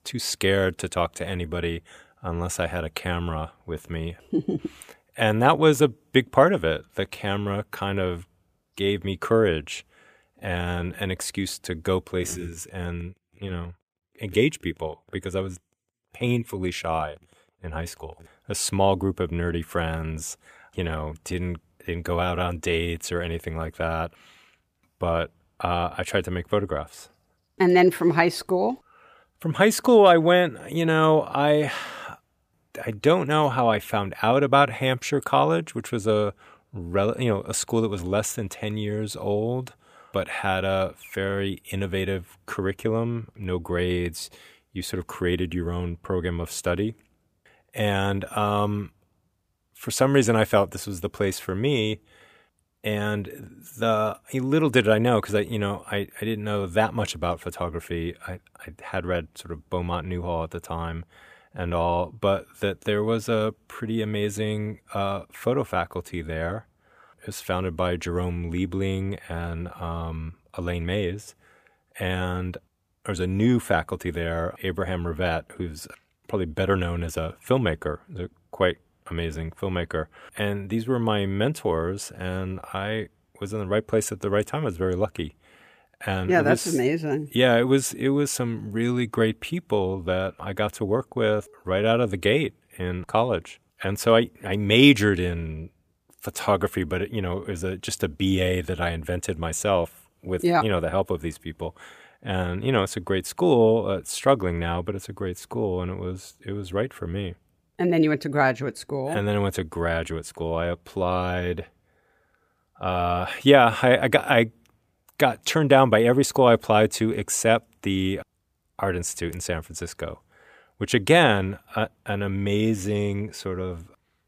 too scared to talk to anybody unless i had a camera with me And that was a big part of it. The camera kind of gave me courage and an excuse to go places and, you know, engage people because I was painfully shy in high school. A small group of nerdy friends, you know, didn't, didn't go out on dates or anything like that. But uh, I tried to make photographs. And then from high school? From high school, I went, you know, I. I don't know how I found out about Hampshire College, which was a, you know, a school that was less than ten years old, but had a very innovative curriculum. No grades; you sort of created your own program of study. And um, for some reason, I felt this was the place for me. And the little did I know, because I, you know, I, I didn't know that much about photography. I I had read sort of Beaumont Newhall at the time. And all, but that there was a pretty amazing uh, photo faculty there. It was founded by Jerome Liebling and um, Elaine Mays. And there's a new faculty there, Abraham Ravette, who's probably better known as a filmmaker, a quite amazing filmmaker. And these were my mentors, and I was in the right place at the right time. I was very lucky. And yeah, was, that's amazing. Yeah, it was it was some really great people that I got to work with right out of the gate in college. And so I I majored in photography, but it, you know it was a, just a BA that I invented myself with yeah. you know the help of these people. And you know it's a great school. Uh, it's struggling now, but it's a great school, and it was it was right for me. And then you went to graduate school. And then I went to graduate school. I applied. Uh Yeah, I, I got I. Got turned down by every school I applied to except the Art Institute in San Francisco, which again, a, an amazing sort of